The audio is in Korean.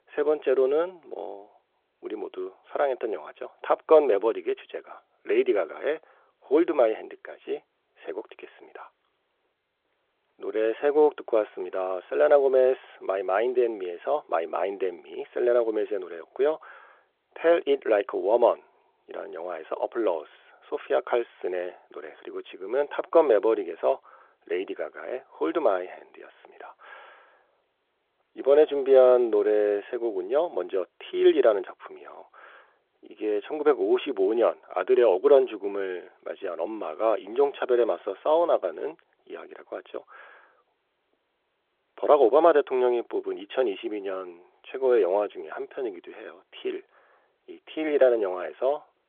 세 번째로는 뭐 우리 모두 사랑했던 영화죠. 탑건 매버릭의 주제가 레이디 가가의 Hold My Hand까지 세곡 듣겠습니다. 노래 세곡 듣고 왔습니다. 셀레나 고메스 마이 마인드 앤미에서 마이 마인드 앤미 셀레나 고메스의 노래였고요. Tell it like a woman 이런 영화에서 어플로스 소피아 칼슨의 노래 그리고 지금은 탑건 매버릭에서 레이디 가가의 홀드 마이 핸드였습니다. 이번에 준비한 노래 세곡은요 먼저 일이라는 작품이요. 이게 1955년 아들의 억울한 죽음을 맞이한 엄마가 인종차별에 맞서 싸워나가는 이야기라고 하죠. 버락 오바마 대통령이 뽑은 2022년 최고의 영화 중에 한 편이기도 해요. 틸이 틸이라는 영화에서